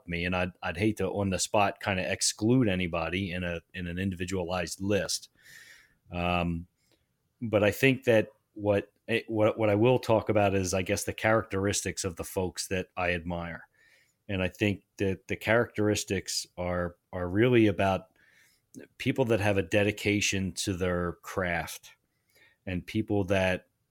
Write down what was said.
me, and I'd, I'd hate to on the spot kind of exclude anybody in a in an individualized list. Um, but I think that what it, what, what I will talk about is I guess the characteristics of the folks that I admire. And I think that the characteristics are, are really about people that have a dedication to their craft and people that